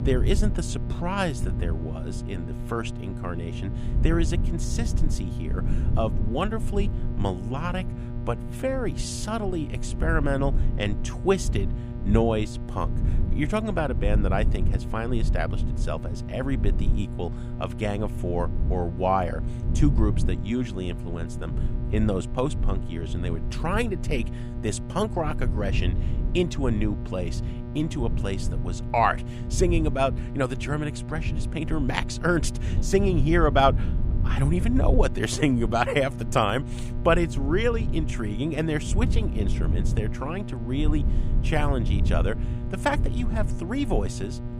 there isn't the surprise that there was in the first incarnation, there is a consistency here of wonderfully melodic, but very subtly experimental and twisted. Noise Punk. You're talking about a band that I think has finally established itself as every bit the equal of Gang of Four or Wire, two groups that usually influenced them in those post punk years. And they were trying to take this punk rock aggression into a new place, into a place that was art. Singing about, you know, the German expressionist painter Max Ernst, hmm. singing here about. I don't even know what they're singing about half the time, but it's really intriguing. And they're switching instruments, they're trying to really challenge each other. The fact that you have three voices.